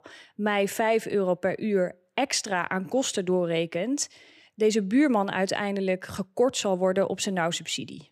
mij 5 euro per uur extra aan kosten doorrekent... deze buurman uiteindelijk gekort zal worden op zijn nauwsubsidie.